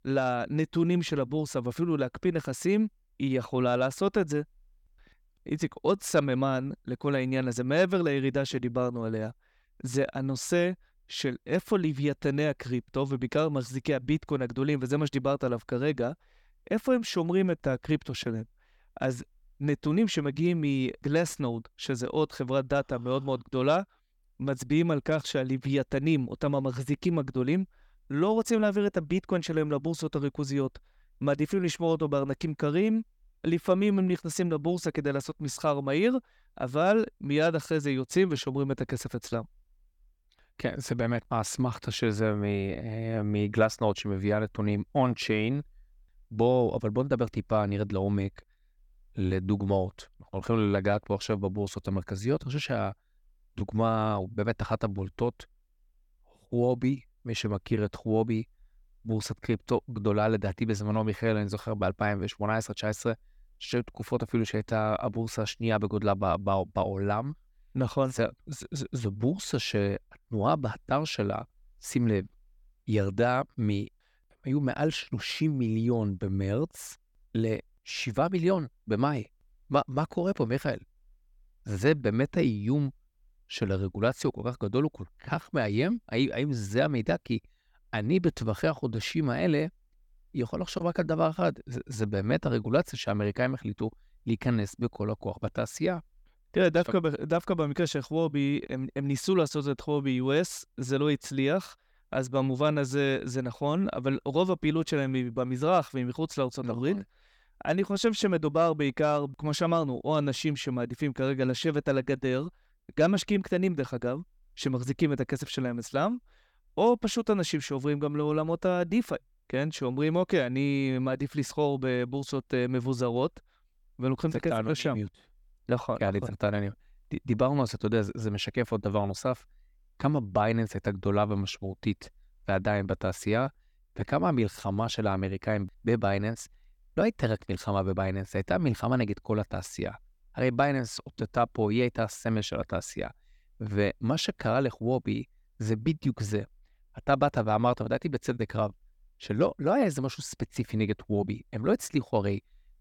לנתונים של הבורסה ואפילו להקפיא נכסים, היא יכולה לעשות את זה. איציק, עוד סממן לכל העניין הזה, מעבר לירידה שדיברנו עליה, זה הנושא של איפה לוויתני הקריפטו, ובעיקר מחזיקי הביטקוין הגדולים, וזה מה שדיברת עליו כרגע, איפה הם שומרים את הקריפטו שלהם. אז... נתונים שמגיעים מגלסנוד, שזה עוד חברת דאטה מאוד מאוד גדולה, מצביעים על כך שהלווייתנים, אותם המחזיקים הגדולים, לא רוצים להעביר את הביטקוין שלהם לבורסות הריכוזיות. מעדיפים לשמור אותו בארנקים קרים, לפעמים הם נכנסים לבורסה כדי לעשות מסחר מהיר, אבל מיד אחרי זה יוצאים ושומרים את הכסף אצלם. כן, זה באמת האסמכתה של זה מגלסנוד שמביאה נתונים on-chain. בואו, אבל בואו נדבר טיפה, נרד לעומק. לדוגמאות אנחנו הולכים לגעת פה עכשיו בבורסות המרכזיות אני חושב שהדוגמה הוא באמת אחת הבולטות. חוובי מי שמכיר את חוובי בורסת קריפטו גדולה לדעתי בזמנו מיכאל אני זוכר ב 2018-19 שתקופות אפילו שהייתה הבורסה השנייה בגודלה ב- ב- בעולם. נכון זה, זה, זה, זה בורסה שהתנועה באתר שלה שים לב ירדה מ... היו מעל 30 מיליון במרץ ל... 7 מיליון במאי, ما, מה קורה פה מיכאל? זה באמת האיום של הרגולציה הוא כל כך גדול, הוא כל כך מאיים? האם, האם זה המידע? כי אני בטווחי החודשים האלה יכול לחשוב לא רק על דבר אחד, זה, זה באמת הרגולציה שהאמריקאים החליטו להיכנס בכל הכוח בתעשייה. תראה, דווקא, שפק... ב- דווקא במקרה של חוובי, הם, הם ניסו לעשות את חוובי-US, זה לא הצליח, אז במובן הזה זה נכון, אבל רוב הפעילות שלהם היא במזרח והיא מחוץ לארצות נכון. הברית. אני חושב שמדובר בעיקר, כמו שאמרנו, או אנשים שמעדיפים כרגע לשבת על הגדר, גם משקיעים קטנים דרך אגב, שמחזיקים את הכסף שלהם אסלאם, או פשוט אנשים שעוברים גם לעולמות ה כן? שאומרים, אוקיי, אני מעדיף לסחור בבורסות מבוזרות, ולוקחים את הכסף לשם. נכון. דיברנו על זה, אתה יודע, זה משקף עוד דבר נוסף, כמה בייננס הייתה גדולה ומשמעותית ועדיין בתעשייה, וכמה המלחמה של האמריקאים בבייננס, לא הייתה רק מלחמה בביננס, הייתה מלחמה נגד כל התעשייה. הרי בייננס אותתה פה, היא הייתה סמל של התעשייה. ומה שקרה לחוובי זה בדיוק זה. אתה באת ואמרת, ודעתי בצדק רב, שלא לא היה איזה משהו ספציפי נגד קוובי. הם לא הצליחו הרי